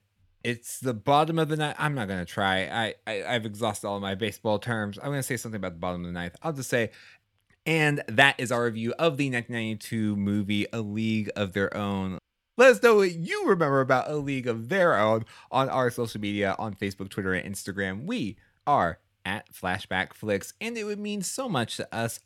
it's the bottom of the night i'm not going to try I, I i've exhausted all of my baseball terms i'm going to say something about the bottom of the night i'll just say and that is our review of the 1992 movie a league of their own. let's know what you remember about a league of their own on our social media on facebook twitter and instagram we are at flashback flicks and it would mean so much to us